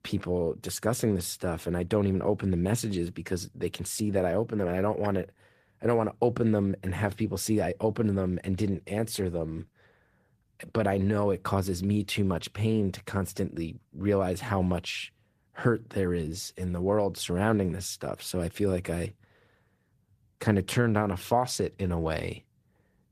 people discussing this stuff, and I don't even open the messages because they can see that I open them. And I don't want to. I don't want to open them and have people see that I opened them and didn't answer them. But I know it causes me too much pain to constantly realize how much hurt there is in the world surrounding this stuff. So I feel like I. Kind of turned on a faucet in a way,